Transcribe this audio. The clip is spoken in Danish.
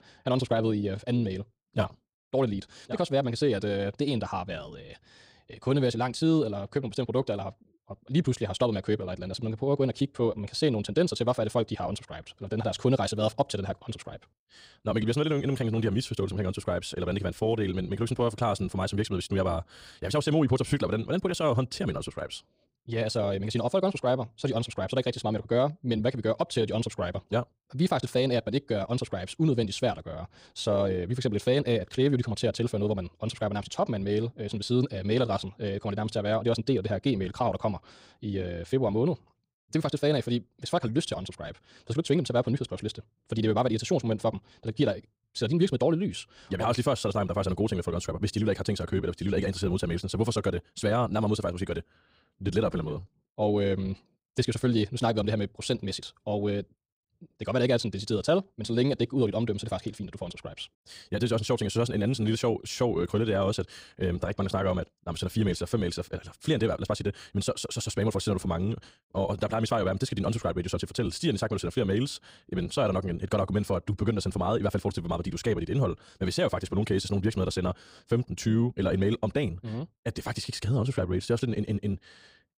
han unsubscribed i anden mail. Ja. Så, dårligt lead. Ja. Det kan også være, at man kan se, at det er en, der har været kundeværelse i lang tid, eller købt nogle bestemte produkter, eller har og lige pludselig har stoppet med at købe eller et eller andet. Altså, man kan prøve at gå ind og kigge på, at man kan se nogle tendenser til, hvorfor er det folk, de har unsubscribed, eller den har deres kunderejse været op til den her unsubscribe. Nå, Mikkel, vi har sådan noget, lidt ind omkring nogle af de her misforståelser omkring unsubscribes, eller hvordan det kan være en fordel, men, men kan du ikke sådan prøve at forklare sådan for mig som virksomhed, hvis nu jeg var, ja, hvis jeg var CMO i Portop Cykler, hvordan, hvordan burde jeg så at håndtere mine unsubscribes? Ja, altså, man kan sige, når folk unsubscriber, så er de unsubscribe, så er der ikke rigtig så meget mere, du kan gøre, men hvad kan vi gøre op til, de unsubscriber? Ja. Vi er faktisk et fan af, at man ikke gør unsubscribes unødvendigt svært at gøre. Så øh, vi er for eksempel et fan af, at Kleve jo kommer til at tilføre noget, hvor man unsubscriber nærmest i toppen af en mail, øh, sådan ved siden af mailadressen, øh, kommer det nærmest til at være. Og det er også en del af det her gmail-krav, der kommer i øh, februar måned. Det er vi faktisk lidt fan af, fordi hvis folk har lyst til at unsubscribe, så skal du ikke tvinge dem til at være på en nyhedsbrevsliste, Fordi det vil bare være et irritationsmoment for dem, der giver dig sætter din virksomhed et dårligt lys. Ja, vi har og... også lige først, så er der snakker om, at der faktisk er nogle gode ting ved folk Unscrapper. Hvis de alligevel ikke har tænkt sig at købe, eller hvis de alligevel ikke er interesseret i at modtage mailsen, så hvorfor så gør det sværere, nærmere modtager faktisk måske gør det lidt lettere på en eller anden måde. Og øhm, det skal jo selvfølgelig, nu snakker vi om det her med procentmæssigt, og øh, det kan godt være, at det ikke er et sådan decideret tal, men så længe at det ikke går ud over dit omdømme, så er det faktisk helt fint, at du får en subscribe. Ja, det er også en sjov ting. Jeg synes også, en anden sådan en lille sjov, krølle, det er også, at øhm, der er rigtig mange, der snakker om, at når man sender fire mails, eller fem mails, eller flere end det, lad os bare sige det. Men så spamer folk, så, så, så spammer du forhold, du sender du for mange. Og, og der plejer mit svar jo at være, at det skal din unsubscribe-rate sådan set fortælle. Stiger den i takt, når du sender flere mails, jamen, så er der nok en, et godt argument for, at du begynder at sende for meget. I hvert fald i forhold til, hvor meget værdi du skaber dit indhold. Men vi ser jo faktisk på nogle cases, nogle virksomheder, der sender 15, 20 eller en mail om dagen. Mm-hmm. At det faktisk ikke skader unsubscribe-rates. Det er også lidt en en... en, en